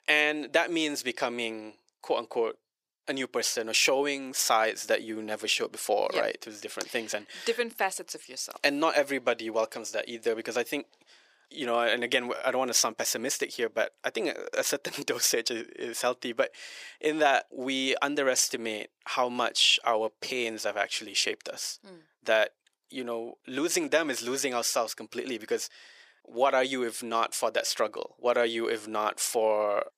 and that means becoming quote unquote a new person or showing sides that you never showed before yep. right there's different things and different facets of yourself and not everybody welcomes that either because i think you know and again i don't want to sound pessimistic here but i think a certain dosage is, is healthy but in that we underestimate how much our pains have actually shaped us mm. that you know losing them is losing ourselves completely because what are you if not for that struggle what are you if not for